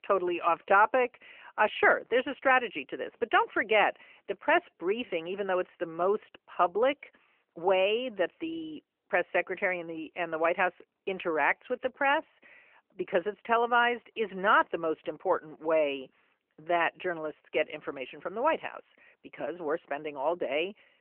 totally off topic. Uh, sure, there's a strategy to this. But don't forget, the press briefing, even though it's the most public way that the press secretary and the and the White House interacts with the press because it's televised, is not the most important way that journalists get information from the White House because we're spending all day